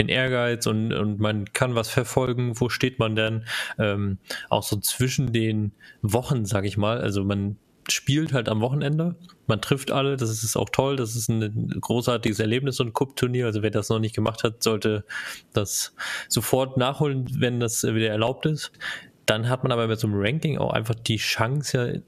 Ehrgeiz und, und man kann was verfolgen. Wo steht man denn? Ähm, auch so zwischen den Wochen, sage ich mal. Also, man spielt halt am Wochenende. Man trifft alle. Das ist auch toll. Das ist ein großartiges Erlebnis, so ein Cup-Turnier. Also, wer das noch nicht gemacht hat, sollte das sofort nachholen, wenn das wieder erlaubt ist. Dann hat man aber mit so einem Ranking auch einfach die Chance, ja,